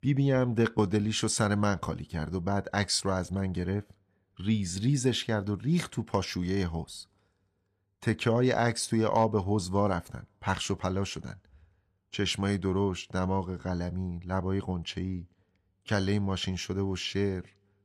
بی, بی دق و دلیش رو سر من خالی کرد و بعد عکس رو از من گرفت ریز ریزش کرد و ریخت تو پاشویه حوز تکه های عکس توی آب حوز وا پخش و پلا شدن چشمای درشت دماغ قلمی لبای قنچه ای کله ماشین شده و شیر